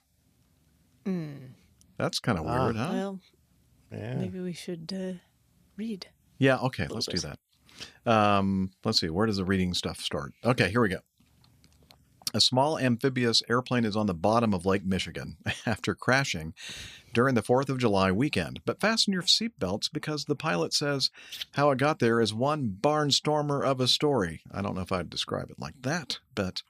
That's kind of uh, weird, huh? Well, yeah. Maybe we should uh, read. Yeah, okay, let's do that. Um, let's see, where does the reading stuff start? Okay, here we go. A small amphibious airplane is on the bottom of Lake Michigan after crashing during the 4th of July weekend, but fasten your seatbelts because the pilot says how it got there is one barnstormer of a story. I don't know if I'd describe it like that, but